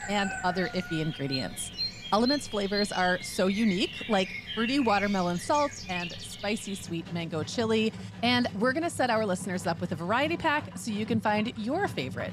and other iffy ingredients. Element's flavors are so unique, like fruity watermelon salt and spicy sweet mango chili. And we're going to set our listeners up with a variety pack so you can find your